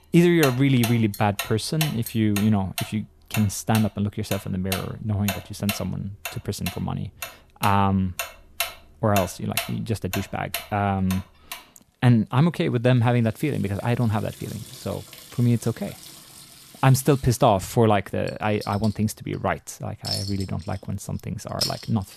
you're a really really bad person if you you know if you can stand up and look yourself in the mirror knowing that you sent someone to prison for money Um or else you're like you're just a douchebag Um and I'm okay with them having that feeling because I don't have that feeling. So for me, it's okay. I'm still pissed off for like the, I, I want things to be right. Like I really don't like when some things are like not